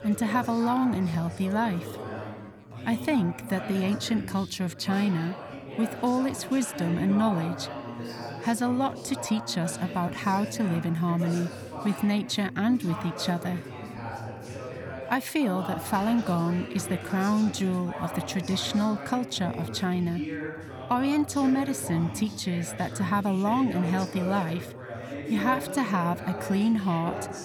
and to have a long and healthy life. I think that the ancient culture of China, with all its wisdom and knowledge, has a lot to teach us about how to live in harmony with nature and with each other. I feel that Falun Gong is the crown jewel of the traditional culture of China. Oriental medicine teaches that to have a long and healthy life, you have to have a clean heart